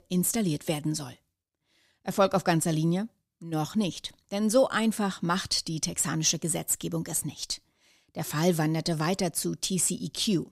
installiert werden soll. Erfolg auf ganzer Linie? Noch nicht. Denn so einfach macht die texanische Gesetzgebung es nicht. Der Fall wanderte weiter zu TCEQ.